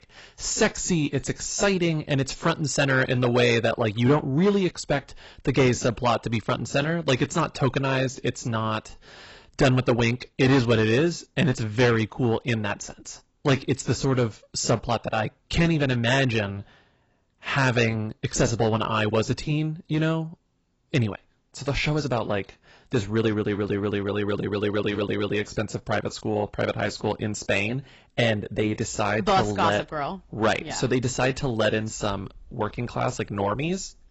sexy it's exciting and it's front and center in the way that like you don't really expect the gay subplot to be front and center like it's not tokenized it's not done with a wink it is what it is and it's very cool in that sense like it's the sort of subplot that i can't even imagine having accessible when i was a teen you know anyway so the show is about like this really really really really really really really really really really expensive private school private high school in spain and they decide to let girl right so they decide to let in some working class like normies